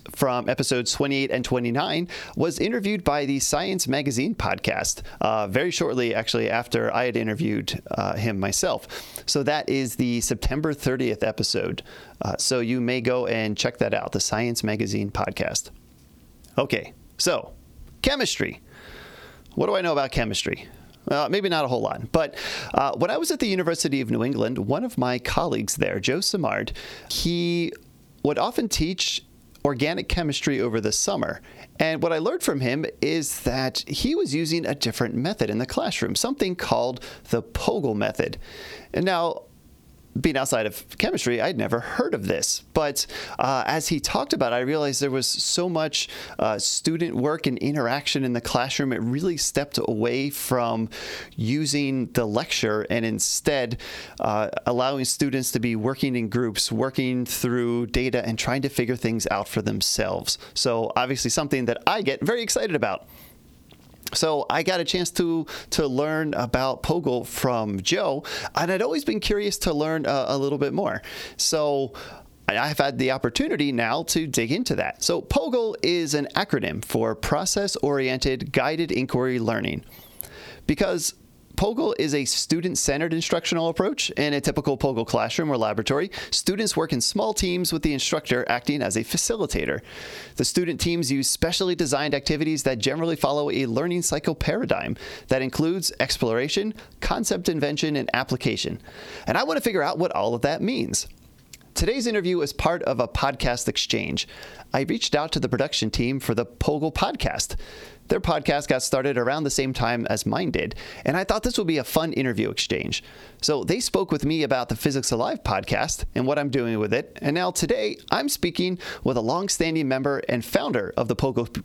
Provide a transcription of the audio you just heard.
from episodes twenty-eight and twenty-nine, was interviewed by the Science Magazine podcast uh, very shortly, actually after I had interviewed uh, him myself. So that is the September thirtieth episode. Uh, so you may go and check that out, the Science Magazine podcast. Okay. So, chemistry. What do I know about chemistry? Uh, maybe not a whole lot. But uh, when I was at the University of New England, one of my colleagues there, Joe Simard, he would often teach organic chemistry over the summer. And what I learned from him is that he was using a different method in the classroom, something called the Pogel method. And now being outside of chemistry, I'd never heard of this. But uh, as he talked about, it, I realized there was so much uh, student work and interaction in the classroom. It really stepped away from using the lecture and instead uh, allowing students to be working in groups, working through data and trying to figure things out for themselves. So obviously something that I get very excited about. So, I got a chance to, to learn about POGL from Joe, and I'd always been curious to learn a, a little bit more. So, I, I've had the opportunity now to dig into that. So, POGL is an acronym for Process Oriented Guided Inquiry Learning. Because POGL is a student centered instructional approach, in a typical Pogle classroom or laboratory, students work in small teams with the instructor acting as a facilitator. The student teams use specially designed activities that generally follow a learning cycle paradigm that includes exploration, concept invention and application. And I want to figure out what all of that means. Today's interview is part of a podcast exchange. I reached out to the production team for the Pogle podcast. Their podcast got started around the same time as mine did, and I thought this would be a fun interview exchange. So they spoke with me about the Physics Alive podcast and what I'm doing with it, and now today I'm speaking with a long-standing member and founder of the Pogo